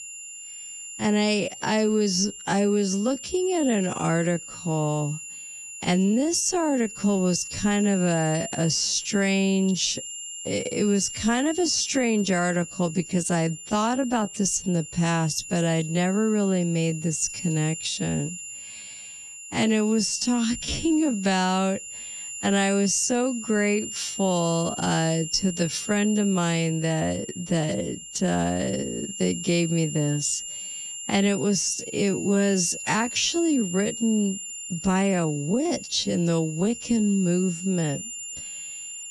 And I, I was, I was looking at an article, and this article was kind of a, a, strange. It was kind of a strange article because I'd thought about this in the past, but I'd never really made this connection. And it was talking about, and I was so grateful uh, to the friend of mine that that uh, that gave me this. And it was, it was actually written by a witch in the Wiccan movement.